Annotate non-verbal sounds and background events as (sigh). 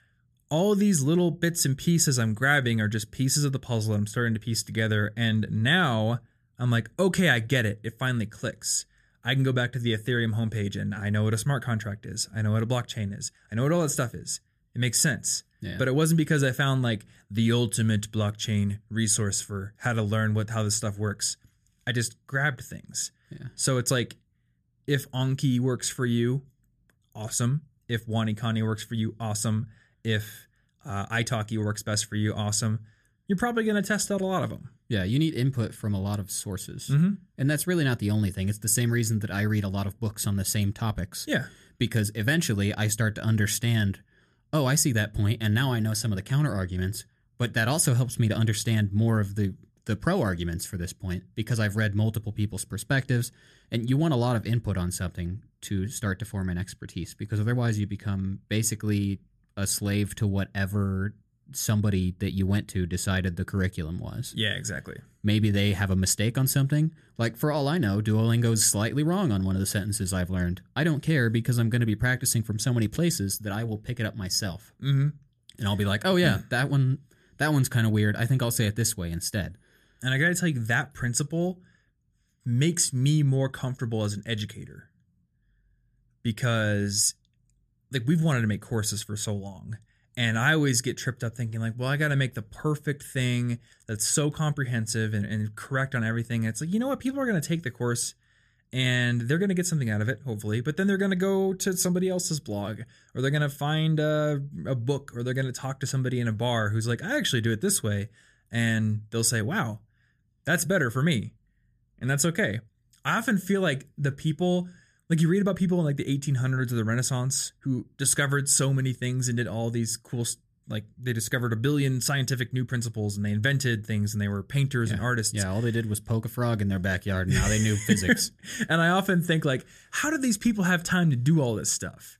all of these little bits and pieces I'm grabbing are just pieces of the puzzle I'm starting to piece together. And now I'm like, okay, I get it. It finally clicks. I can go back to the Ethereum homepage and I know what a smart contract is. I know what a blockchain is. I know what all that stuff is. It makes sense. Yeah. But it wasn't because I found like the ultimate blockchain resource for how to learn what how this stuff works. I just grabbed things. Yeah. So it's like if Anki works for you, awesome. If Wani Kani works for you, awesome. If uh, Italki works best for you, awesome. You're probably going to test out a lot of them. Yeah, you need input from a lot of sources. Mm-hmm. And that's really not the only thing. It's the same reason that I read a lot of books on the same topics. Yeah. Because eventually I start to understand, oh, I see that point, And now I know some of the counter arguments. But that also helps me to understand more of the the pro arguments for this point because i've read multiple people's perspectives and you want a lot of input on something to start to form an expertise because otherwise you become basically a slave to whatever somebody that you went to decided the curriculum was yeah exactly maybe they have a mistake on something like for all i know duolingo is slightly wrong on one of the sentences i've learned i don't care because i'm going to be practicing from so many places that i will pick it up myself mm-hmm. and i'll be like oh yeah (laughs) that one that one's kind of weird i think i'll say it this way instead and I got to tell you, that principle makes me more comfortable as an educator because, like, we've wanted to make courses for so long. And I always get tripped up thinking, like, well, I got to make the perfect thing that's so comprehensive and, and correct on everything. And it's like, you know what? People are going to take the course and they're going to get something out of it, hopefully. But then they're going to go to somebody else's blog or they're going to find a, a book or they're going to talk to somebody in a bar who's like, I actually do it this way. And they'll say, wow. That's better for me, and that's okay. I often feel like the people, like you read about people in like the eighteen hundreds of the Renaissance who discovered so many things and did all these cool, like they discovered a billion scientific new principles and they invented things and they were painters yeah. and artists. Yeah, all they did was poke a frog in their backyard and now they knew (laughs) physics. And I often think like, how did these people have time to do all this stuff?